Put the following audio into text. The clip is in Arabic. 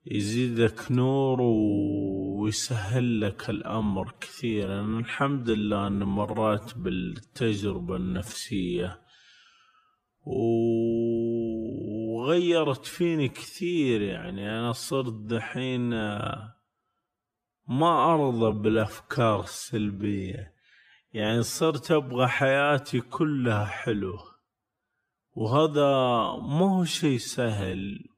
يزيدك نور ويسهل لك الامر كثير، انا الحمد لله اني مريت بالتجربه النفسيه وغيرت فيني كثير يعني انا صرت دحين ما ارضى بالافكار السلبيه، يعني صرت ابغى حياتي كلها حلوه وهذا ما هو شيء سهل